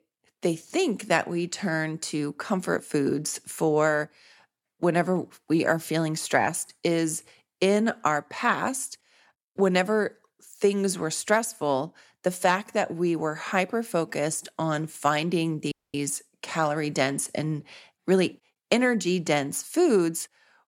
they think that we turn to comfort foods for whenever we are feeling stressed is in our past, whenever things were stressful, the fact that we were hyper focused on finding these calorie dense and really energy dense foods